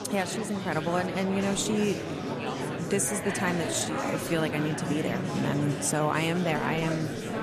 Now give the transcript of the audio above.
yeah, she's incredible, and and you know she. This is the time that she. I feel like I need to be there, and then so I am there. I am.